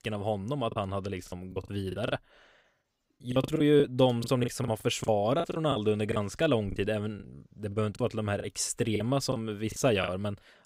av honom att han hade liksom gått vidare jag tror ju de som liksom har försvarat Ronaldo under ganska lång tid även det behöver inte vara till de här extrema som vissa gör men,